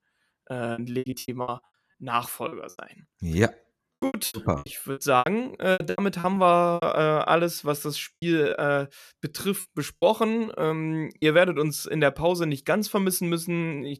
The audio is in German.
ein legitimer Nachfolger sein. Ja. Gut, Super. ich würde sagen, äh, damit haben wir äh, alles, was das Spiel äh, betrifft, besprochen. Ähm, ihr werdet uns in der Pause nicht ganz vermissen müssen.